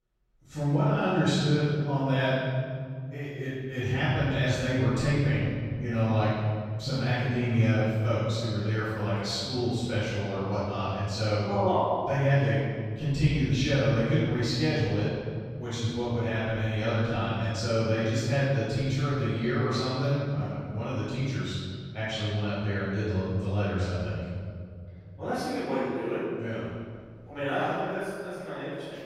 from what I understood on that, it it, it happened as they were taping. You know, like some academia of folks who were there for like a school special or whatnot, and so oh. they had to continue the show. They couldn't reschedule it, which is what would happen any other time. And so they just had the teacher of the year or something. Uh, one of the teachers actually went up there and did the the letters. I think. Well, that's a good way to do it. Yeah, I mean, I, I think that's that's kind of interesting.